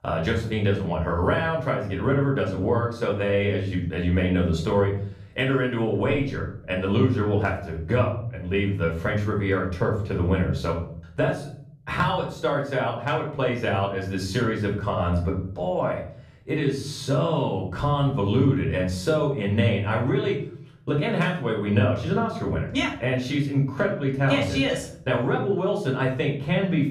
uh, josephine doesn't want her around tries to get rid of her doesn't work so they as you, as you may know the story enter into a wager and the loser will have to go and leave the french riviera turf to the winner so that's how it starts out how it plays out as this series of cons but boy it is so convoluted and so inane. I really look, Anne Hathaway, we know she's an Oscar winner. Yeah. And she's incredibly talented. Yes, she is. Now, Rebel Wilson, I think, can be